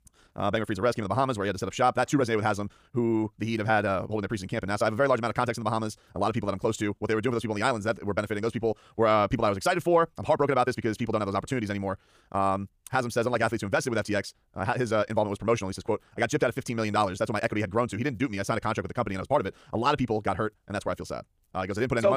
Uh, Benjamin Freed's arrest came in the Bahamas, where he had to set up shop. That, too, resonated with Haslam. Who the Heat have had uh, holding their preseason camp in So I have a very large amount of contacts in the Bahamas, a lot of people that I'm close to. What they were doing for those people on the islands that were benefiting, those people were uh, people that I was excited for. I'm heartbroken about this because people don't have those opportunities anymore. Um, Hazm says, unlike athletes who invested with FTX, uh, his uh, involvement was promotional he says quote I got gypped out of 15 million dollars that's what my equity had grown to he didn't dupe me I signed a contract with the company and I was part of it a lot of people got hurt and that's where I feel sad uh, he goes I didn't put any so